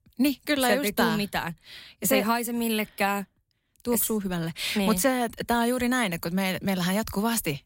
niin, kyllä ei tule mitään. Ja se, se, ei haise millekään. Tuoksuu ja... hyvälle. Niin. Mutta tämä on juuri näin, että me, meillähän jatkuvasti